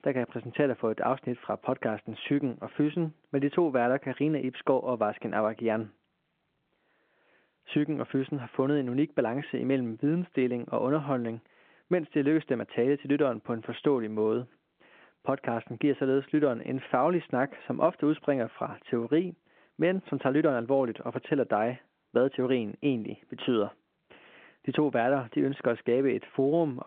der kan jeg præsentere dig for et afsnit fra podcasten Sygen og Fysen med de to værter Karina Ibsgaard og Vasken Avagian. Psyken og fysen har fundet en unik balance imellem videnstilling og underholdning, mens det lykkedes dem at tale til lytteren på en forståelig måde. Podcasten giver således lytteren en faglig snak, som ofte udspringer fra teori, men som tager lytteren alvorligt og fortæller dig, hvad teorien egentlig betyder. De to værter de ønsker at skabe et forum